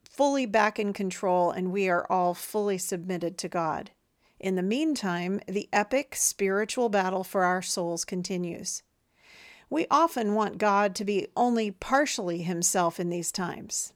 fully back in control and we are all fully submitted to God. In the meantime, the epic spiritual battle for our souls continues. We often want God to be only partially Himself in these times.